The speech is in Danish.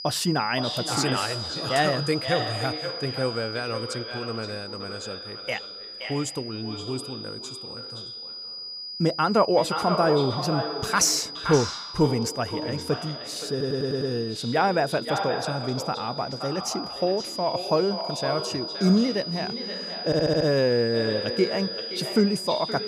og sin egen og partiet. Og sin egen. Og, ja, ja. og, den, kan jo være, den kan jo være værd nok at tænke på, når man er, når man er Søren Pape. Ja. Hovedstolen, hovedstolen er jo ikke så stor efterhånden. Med andre ord, så kom der jo ligesom pres på på venstre her, ikke? Fordi øh, som jeg i hvert fald forstår det, så har venstre arbejdet relativt hårdt for at holde konservativ ja. inde i den her øh, regering, selvfølgelig for at